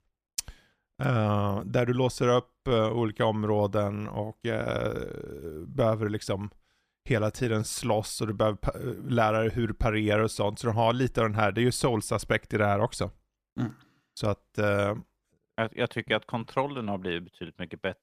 Uh, där du låser upp uh, olika områden och uh, behöver liksom hela tiden slåss och du behöver pa- lära dig hur du parerar och sånt. Så du har lite av den här, det är ju souls-aspekt i det här också. Mm. Så att... Uh... Jag, jag tycker att kontrollen har blivit betydligt mycket